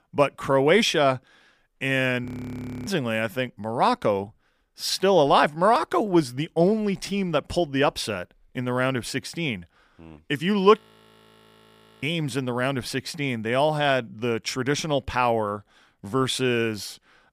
but Croatia and surprisingly, I think Morocco still alive. Morocco was the only team that pulled the upset in the round of sixteen. Hmm. If you looked games in the round of sixteen, they all had the traditional power versus